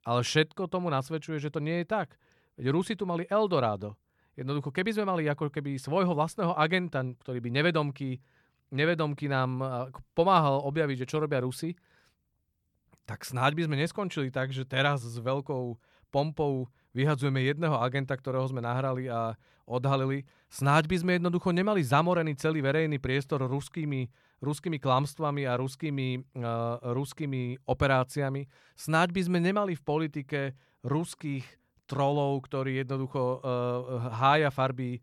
ale všetko tomu nasvedčuje, že to nie je tak. Veď Rusi tu mali Eldorado. Jednoducho, keby sme mali ako keby svojho vlastného agenta, ktorý by nevedomky nevedomky nám pomáhal objaviť, že čo robia Rusi, tak snáď by sme neskončili tak, že teraz s veľkou pompou, vyhadzujeme jedného agenta, ktorého sme nahrali a odhalili. Snáď by sme jednoducho nemali zamorený celý verejný priestor ruskými, ruskými klamstvami a ruskými, uh, ruskými operáciami. Snáď by sme nemali v politike ruských trolov, ktorí jednoducho uh, hája farby,